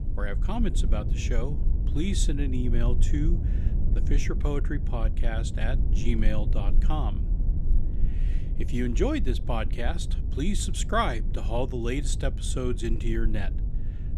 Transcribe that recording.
or have comments about the show, please send an email to Podcast at gmail.com. If you enjoyed this podcast, please subscribe to haul the latest episodes into your net.